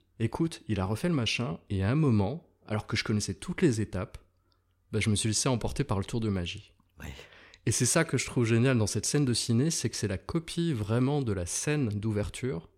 écoute, il a refait le machin. Et à un moment, alors que je connaissais toutes les étapes, bah, je me suis laissé emporter par le tour de magie. Oui. Et c'est ça que je trouve génial dans cette scène de ciné, c'est que c'est la copie vraiment de la scène d'ouverture.